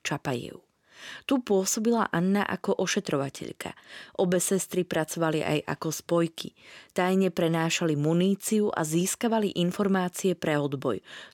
Čapajev. Tu pôsobila Anna ako ošetrovateľka, obe sestry pracovali aj ako spojky, tajne prenášali muníciu a získavali informácie pre odboj,